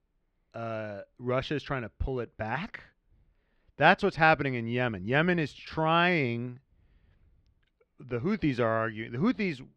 uh, Russia is trying to pull it back. That's what's happening in Yemen. Yemen is trying. The Houthis are arguing. The Houthis uh,